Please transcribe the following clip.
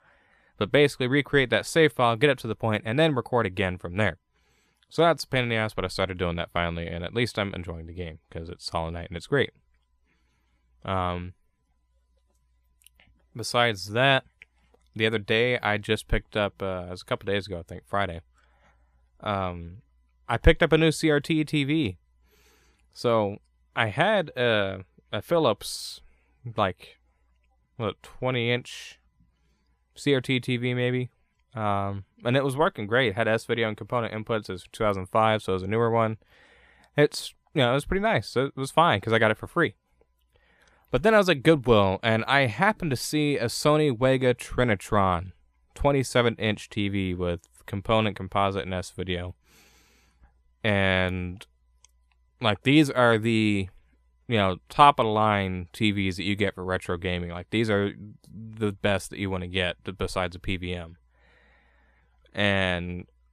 But basically, recreate that save file, get up to the point, and then record again from there. So that's a pain in the ass, but I started doing that finally, and at least I'm enjoying the game because it's Hollow Knight and it's great. Um,. Besides that, the other day, I just picked up, uh, it was a couple days ago, I think, Friday. Um, I picked up a new CRT TV. So, I had a, a Philips, like, a 20-inch CRT TV, maybe. Um, and it was working great. It had S-video and component inputs. It was 2005, so it was a newer one. It's, you know, it was pretty nice. It was fine, because I got it for free. But then I was at Goodwill, and I happened to see a Sony Wega Trinitron, 27-inch TV with component, composite, and S-video. And like these are the, you know, top-of-the-line TVs that you get for retro gaming. Like these are the best that you want to get besides a PVM. And